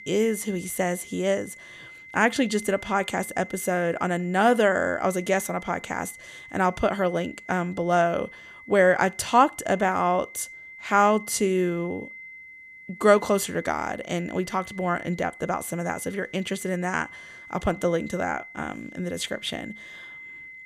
is who he says he is. I actually just did a podcast episode on another, I was a guest on a podcast, and I'll put her link um, below where I talked about how to grow closer to God. And we talked more in depth about some of that. So if you're interested in that, I'll put the link to that um, in the description